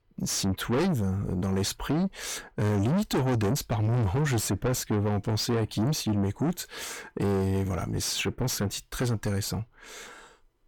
synthwave dans l'esprit, euh, limite Rodents par moment, je ne sais pas ce que va en penser Hakim s'il si m'écoute, et voilà, mais je pense que c'est un titre très intéressant.